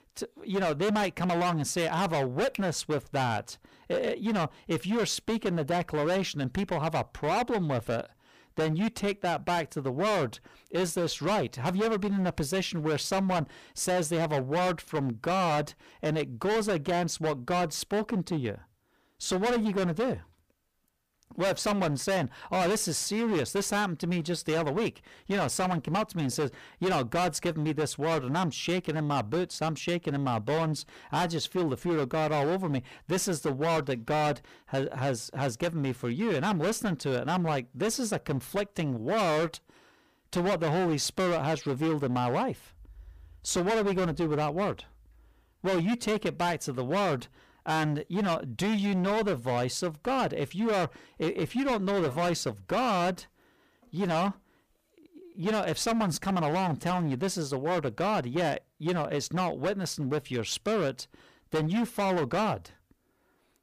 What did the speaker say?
To, you know they might come along and say, "I have a witness with that." It, it, you know if you're speaking the declaration and people have a problem with it. Then you take that back to the word. Is this right? Have you ever been in a position where someone says they have a word from God and it goes against what God's spoken to you? So, what are you going to do? Well, if someone's saying oh this is serious this happened to me just the other week you know someone came up to me and says you know god's given me this word and i'm shaking in my boots i'm shaking in my bones i just feel the fear of god all over me this is the word that god has has, has given me for you and i'm listening to it and i'm like this is a conflicting word to what the holy spirit has revealed in my life so what are we going to do with that word well you take it back to the word and you know do you know the voice of god if you are if you don't know the voice of god you know you know if someone's coming along telling you this is the word of god yet yeah, you know it's not witnessing with your spirit then you follow god